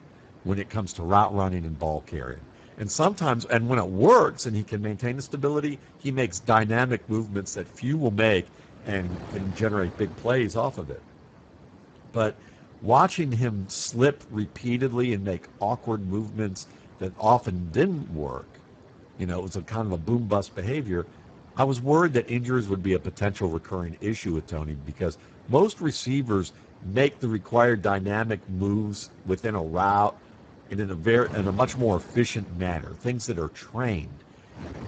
when it comes to route running and ball carrying. And sometimes, and when it works and he can maintain the stability, he makes dynamic movements that few will make and can generate big plays off of it. But watching him slip repeatedly and make awkward movements that often didn't work, you know, it was a kind of a boom bust behavior. I was worried that injuries would be a potential recurring issue with Tony because most receivers make the required dynamic moves within a route in a very in a much more efficient manner. Things that are trained,